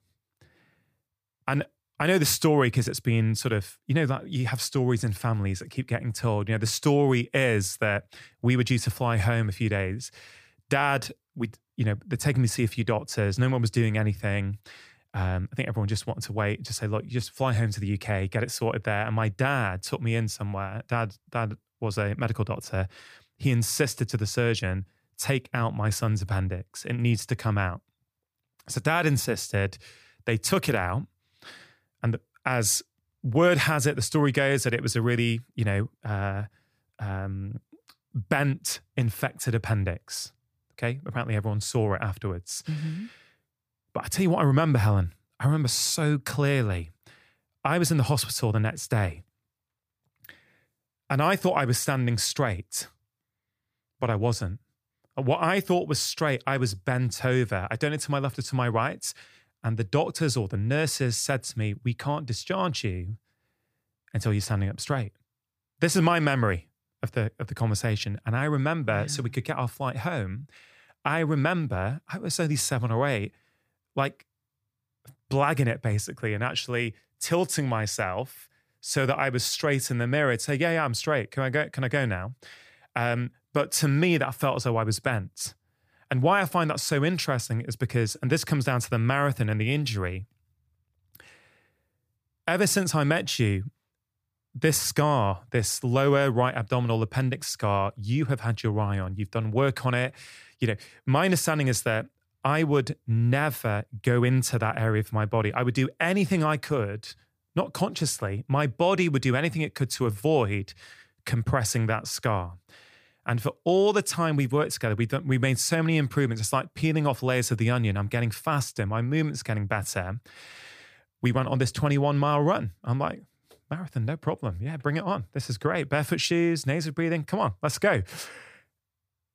And I know the story because it's been sort of, you know, that you have stories in families that keep getting told. You know, the story is that we were due to fly home a few days. Dad, we, you know, they're taking me to see a few doctors, no one was doing anything. Um, I think everyone just wanted to wait, just say look, you just fly home to the UK, get it sorted there. And my dad took me in somewhere. Dad, dad was a medical doctor. He insisted to the surgeon take out my son's appendix. It needs to come out. So dad insisted. They took it out, and the, as word has it, the story goes that it was a really you know uh, um, bent, infected appendix. Okay, apparently everyone saw it afterwards. Mm-hmm. But I tell you what, I remember, Helen. I remember so clearly. I was in the hospital the next day and I thought I was standing straight, but I wasn't. And what I thought was straight, I was bent over. I don't know to my left or to my right. And the doctors or the nurses said to me, we can't discharge you until you're standing up straight. This is my memory of the, of the conversation. And I remember, yeah. so we could get our flight home, I remember I was only seven or eight like, blagging it, basically, and actually tilting myself so that I was straight in the mirror to say, yeah, yeah I'm straight. Can I go? Can I go now? Um, but to me, that felt as though I was bent. And why I find that so interesting is because, and this comes down to the marathon and the injury. Ever since I met you, this scar, this lower right abdominal appendix scar, you have had your eye on. You've done work on it. You know, my understanding is that I would never go into that area of my body. I would do anything I could, not consciously. My body would do anything it could to avoid compressing that scar. And for all the time we've worked together, we've, done, we've made so many improvements. It's like peeling off layers of the onion. I'm getting faster. My movement's getting better. We went on this 21 mile run. I'm like, marathon, no problem. Yeah, bring it on. This is great. Barefoot shoes, nasal breathing. Come on, let's go.